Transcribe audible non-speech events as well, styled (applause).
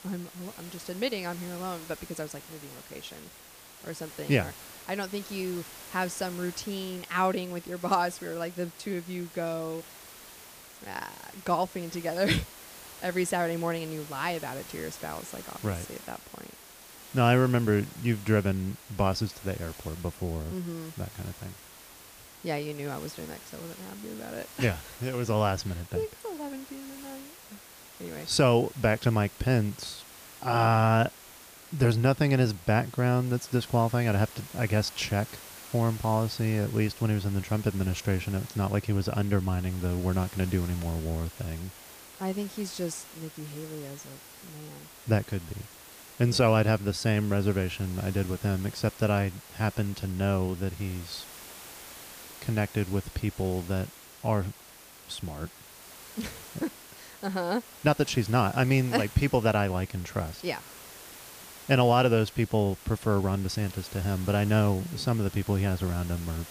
I'm I'm just admitting I'm here alone, but because I was like moving location or something. Yeah, or I don't think you have some routine outing with your boss where like the two of you go uh, golfing together (laughs) every Saturday morning and you lie about it to your spouse, like obviously right. at that point. No, I remember you've driven bosses to the airport before mm-hmm. that kind of thing. Yeah, you knew I was doing that because I wasn't happy about it. Yeah, it was a last minute thing. (laughs) I think it's 11 p.m. at night. Anyway, so back to Mike Pence. Mm-hmm. Uh, there's nothing in his background that's disqualifying. I'd have to, I guess, check foreign policy. At least when he was in the Trump administration, it's not like he was undermining the we're not going to do any more war thing. I think he's just Nikki Haley as a man. That could be. And so I'd have the same reservation I did with him, except that I happen to know that he's connected with people that are smart. (laughs) uh-huh. Not that she's not. I mean like people that I like and trust. Yeah. And a lot of those people prefer Ron DeSantis to him, but I know some of the people he has around him are